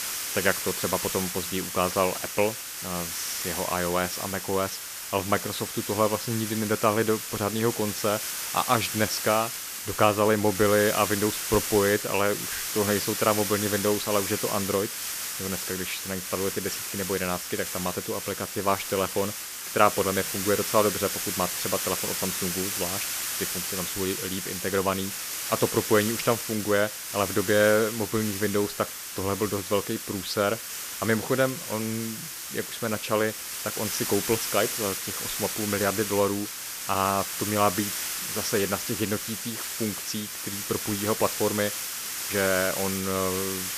Tak jak to třeba potom později ukázal Apple z jeho iOS a macOS, ale v Microsoftu tohle vlastně nikdy nedotáhli do pořádného konce a až dneska dokázali mobily a Windows propojit, ale už to nejsou teda mobilní Windows, ale už je to Android dneska, když si nainstalujete desítky nebo jedenáctky, tak tam máte tu aplikaci Váš telefon, která podle mě funguje docela dobře, pokud máte třeba telefon od Samsungu, zvlášť ty funkce tam jsou líp integrovaný a to propojení už tam funguje, ale v době mobilních Windows tak tohle byl dost velký průser a mimochodem, on, jak už jsme načali, tak on si koupil Skype za těch 8,5 miliardy dolarů a to měla být zase jedna z těch jednotících funkcí, který propojí jeho platformy, že on